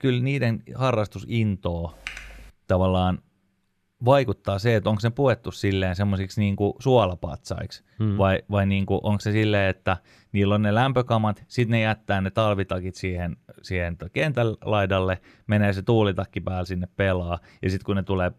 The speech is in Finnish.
kyllä niiden harrastusintoa tavallaan vaikuttaa se, että onko niinku hmm. niinku, se puettu silleen semmoisiksi suolapatsaiksi, vai, onko se silleen, että niillä on ne lämpökamat, sitten ne jättää ne talvitakit siihen, siihen kentän laidalle, menee se tuulitakki päälle sinne pelaa, ja sitten kun ne tulee